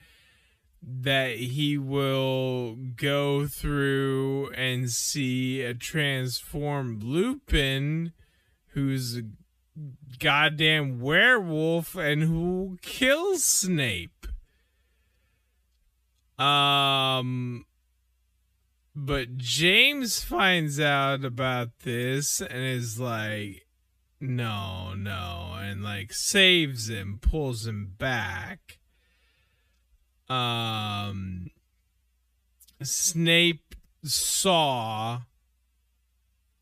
that he will go through and see a transformed Lupin who's a goddamn werewolf and who will kill Snape. Um, but James finds out about this and is like no no and like saves him pulls him back um snape saw